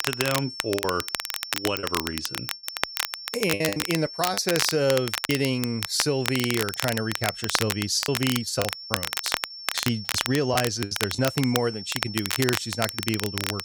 to them for whatever reason. And in the process of getting Sylvie or trying to recapture Sylvie, Sylvie self-prunes. She just realizes there's nothing more that she can do here. She's not going to be able to